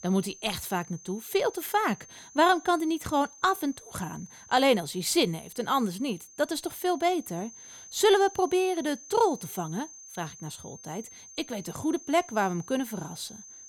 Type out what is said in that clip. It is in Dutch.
daar moet hij echt vaak naartoe. Veel te vaak. Waarom kan hij niet gewoon af en toe gaan? Alleen als hij zin heeft en anders niet. Dat is toch veel beter? Zullen we proberen de trol te vangen? Vraag ik na schooltijd. Ik weet een goede plek waar we hem kunnen verrassen.